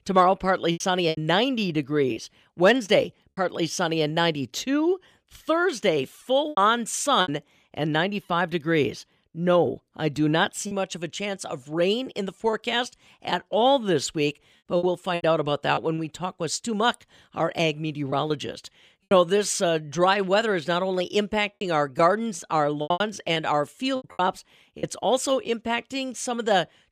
Tomorrow, partly sunny and 90 degrees. Wednesday, partly sunny and 92. Thursday, full on sun and 95 degrees. No, I do not see much of a chance of rain in the forecast at all this week. But we'll find out about that when we talk with Stumuck, our ag meteorologist. You know, this uh, dry weather is not only impacting our gardens, our lawns, and our field crops, it's also impacting some of the